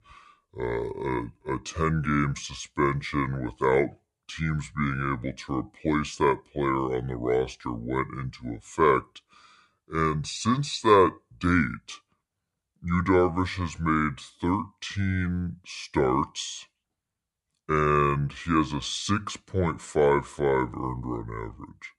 uh, a, a 10-game suspension without teams being able to replace that player on the roster went into effect. And since that date, Yu Darvish has made 13 starts, and he has a six point five five earned run average.